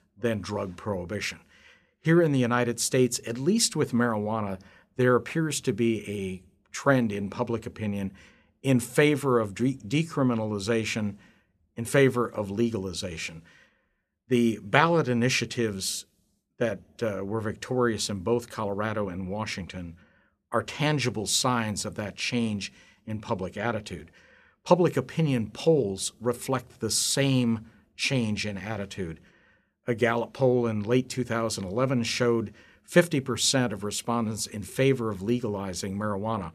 Than drug prohibition. Here in the United States, at least with marijuana, there appears to be a trend in public opinion in favor of decriminalization, in favor of legalization. The ballot initiatives that uh, were victorious in both Colorado and Washington are tangible signs of that change in public attitude. Public opinion polls reflect the same change in attitude. A Gallup poll in late 2011 showed 50% of respondents in favor of legalizing marijuana,